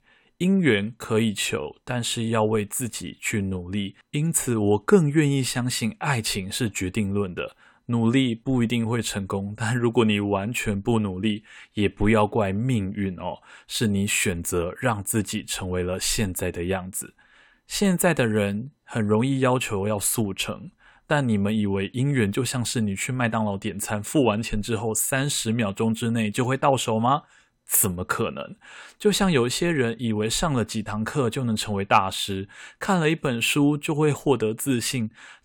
。姻缘可以求，但是要为自己去努力。因此，我更愿意相信爱情是决定论的。努力不一定会成功，但如果你完全不努力，也不要怪命运哦，是你选择让自己成为了现在的样子。现在的人很容易要求要速成，但你们以为姻缘就像是你去麦当劳点餐，付完钱之后三十秒钟之内就会到手吗？怎么可能？就像有一些人以为上了几堂课就能成为大师，看了一本书就会获得自信